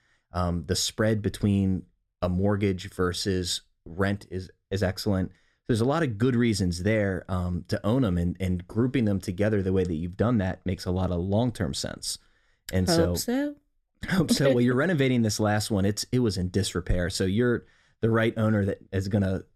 Um, the spread between a mortgage versus rent is is excellent. There's a lot of good reasons there um, to own them and and grouping them together the way that you've done that makes a lot of long term sense. And I so. Hope so. Hope so. Well, you're renovating this last one. It's it was in disrepair. So you're the right owner that is going to